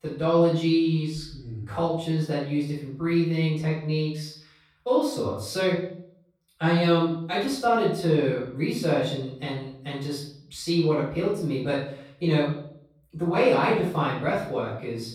mm. cultures that use different breathing techniques, all sorts. So I um I just started to research and and and just see what appealed to me. But, you know, the way I define breath work is